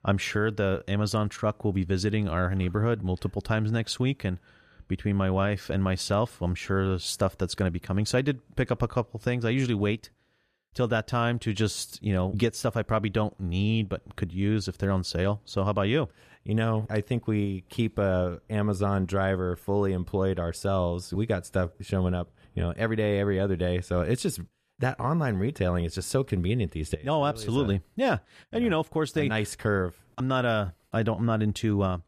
i'm sure the amazon truck will be visiting our neighborhood multiple times next week and between my wife and myself i'm sure there's stuff that's going to be coming so i did pick up a couple things i usually wait till that time to just, you know, get stuff I probably don't need but could use if they're on sale. So how about you? You know, I think we keep a Amazon driver fully employed ourselves. We got stuff showing up, you know, every day, every other day. So it's just that online retailing is just so convenient these days. No, oh, absolutely. Really a, yeah. And yeah, you know, of course they a nice curve. I'm not a I don't I'm not into uh